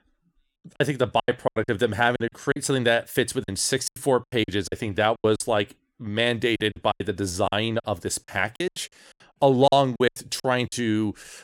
I think, the byproduct of them having to create something that fits within 64 pages. I think that was like mandated by the design of this package, along with trying to